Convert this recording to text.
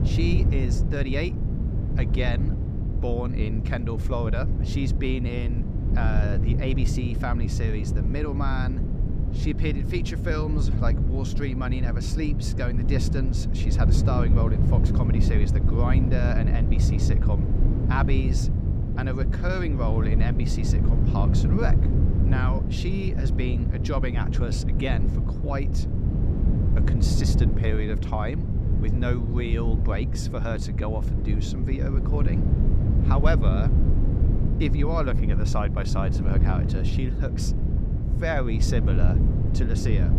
She is 38, again, born in Kendall, Florida. She's been in uh, the ABC family series, The Middleman she appeared in feature films like wall street money never sleeps going the distance she's had a starring role in fox comedy series the grinder and nbc sitcom Abbey's and a recurring role in nbc sitcom parks and rec now she has been a jobbing actress again for quite a consistent period of time with no real breaks for her to go off and do some video recording however if you are looking at the side-by-sides of her character she looks very similar to Lucia